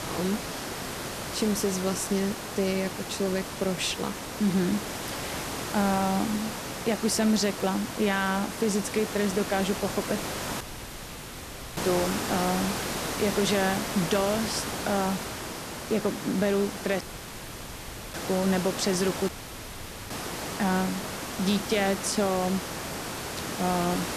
čím jsi vlastně ty jako člověk prošla? Uh-huh. Uh, jak už jsem řekla, já fyzický trest dokážu pochopit, opravdu. Uh, jakože dost uh, jako beru trest pozadku nebo přes ruku dítě, co uh,